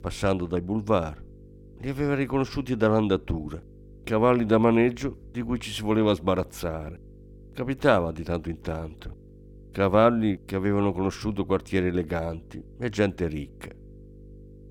passando dai boulevard. Li aveva riconosciuti dall'andatura, cavalli da maneggio di cui ci si voleva sbarazzare. Capitava di tanto in tanto. Cavalli che avevano conosciuto quartieri eleganti e gente ricca.